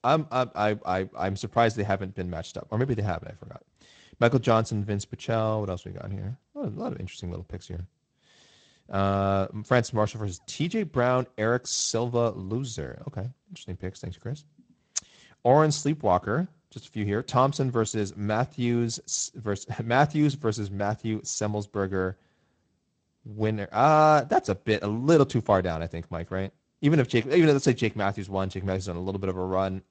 I'm I am I, I'm surprised they haven't been matched up, or maybe they have not I forgot. Michael Johnson, Vince Pichel. What else we got in here? A lot, of, a lot of interesting little picks here. Uh, Francis Marshall versus T.J. Brown, Eric Silva loser. Okay, interesting picks. Thanks, Chris. Oren Sleepwalker. Just a few here. Thompson versus Matthews versus Matthews versus Matthew Semmelsberger. Winner. Uh, that's a bit a little too far down. I think, Mike. Right. Even if Jake, even if, let's say Jake Matthews won, Jake Matthews is on a little bit of a run.